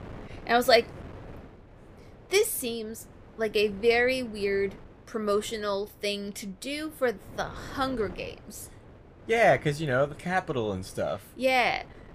And I was like, this seems like a very weird. Promotional thing to do for the Hunger Games. Yeah, because you know the capital and stuff. Yeah,